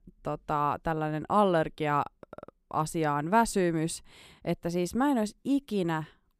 tota, tällainen allergia-asiaan väsymys. Että siis mä en olisi ikinä